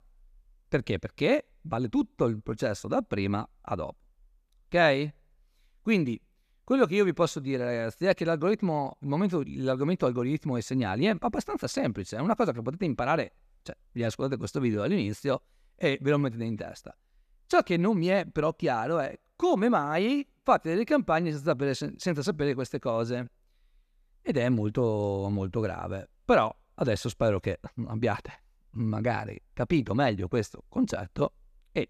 Perché? Perché vale tutto il processo da prima a dopo. Ok? Quindi, quello che io vi posso dire ragazzi è che l'algoritmo, il momento, l'argomento algoritmo e segnali è abbastanza semplice, è una cosa che potete imparare, cioè, vi ascoltate questo video all'inizio e ve lo mettete in testa. Ciò che non mi è però chiaro è come mai fate delle campagne senza sapere queste cose. Ed è molto, molto grave. Però adesso spero che abbiate magari capito meglio questo concetto e